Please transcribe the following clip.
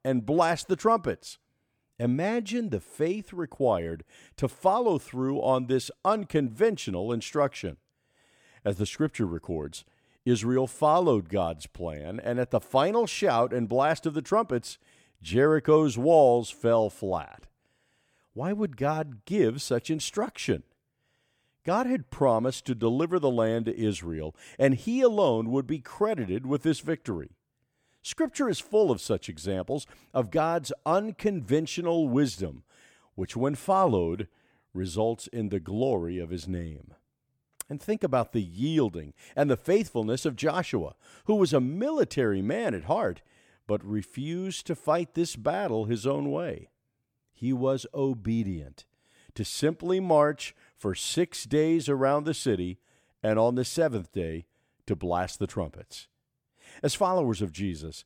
and blast the trumpets. Imagine the faith required to follow through on this unconventional instruction. As the scripture records, Israel followed God's plan, and at the final shout and blast of the trumpets, Jericho's walls fell flat. Why would God give such instruction? God had promised to deliver the land to Israel, and he alone would be credited with this victory. Scripture is full of such examples of God's unconventional wisdom, which, when followed, results in the glory of his name. And think about the yielding and the faithfulness of Joshua, who was a military man at heart, but refused to fight this battle his own way. He was obedient. To simply march for six days around the city and on the seventh day to blast the trumpets. As followers of Jesus,